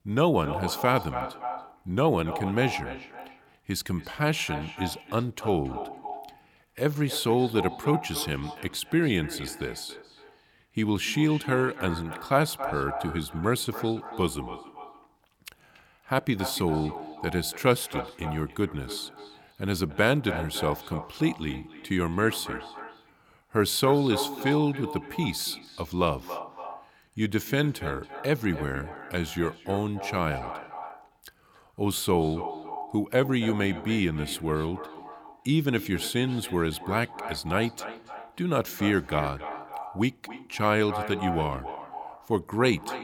no one has fathomed, no one can measure; His compassion is untold. Every soul that approaches Him experiences this; He will shield her and clasp her to His merciful bosom. Happy the soul that has trusted in your goodness, and has abandoned herself completely to your mercy. Her soul is filled with the peace of love. You defend her everywhere as your own child. O soul, whoever you may be in this world, even if your sins were as black as night, do not fear God, weak child that you are, for great